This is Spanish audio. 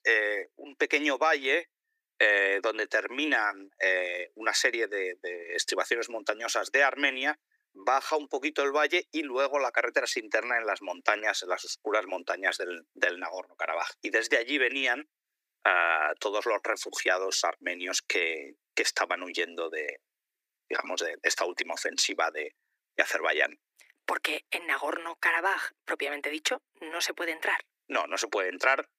eh, un pequeño valle. Eh, donde terminan eh, una serie de, de estribaciones montañosas de Armenia, baja un poquito el valle y luego la carretera se interna en las montañas, en las oscuras montañas del, del Nagorno-Karabaj. Y desde allí venían uh, todos los refugiados armenios que, que estaban huyendo de, digamos, de esta última ofensiva de, de Azerbaiyán. Porque en Nagorno-Karabaj, propiamente dicho, no se puede entrar. No, no se puede entrar